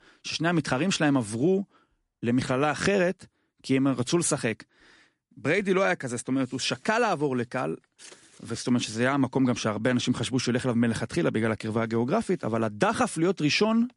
ששני המתחרים שלהם עברו למכללה אחרת, כי הם רצו לשחק. בריידי לא היה כזה, זאת אומרת, הוא שקל לעבור לקל. וזאת אומרת שזה היה המקום גם שהרבה אנשים חשבו שהוא ילך אליו מלכתחילה בגלל הקרבה הגיאוגרפית, אבל הדחף להיות ראשון,